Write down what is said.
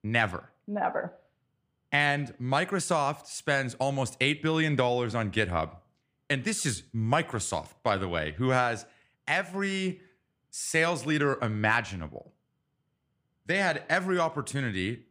Never. Never. And Microsoft spends almost $8 billion on GitHub. And this is Microsoft, by the way, who has every sales leader imaginable. They had every opportunity